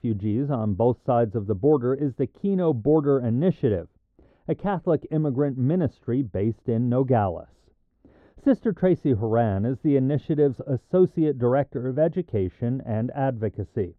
on both sides of the border is the Kino Border Initiative. A Catholic immigrant ministry based in Nogales. Sister Tracy Horan is the initiative's Associate Director of Education and Advocacy.